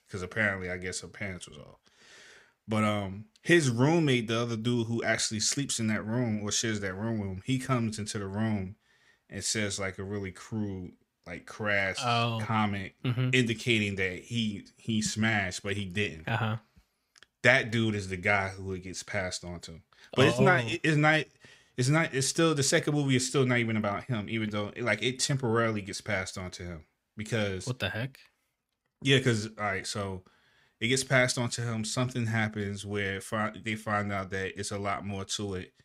Cause apparently I guess her pants was off. But um his roommate, the other dude who actually sleeps in that room or shares that room with him, he comes into the room and says like a really crude like, crash oh. comic mm-hmm. indicating that he he smashed but he didn't uh-huh. that dude is the guy who it gets passed on to but oh. it's not it's not it's not it's still the second movie is still not even about him even though it, like it temporarily gets passed on to him because what the heck yeah because all right so it gets passed on to him something happens where find, they find out that it's a lot more to it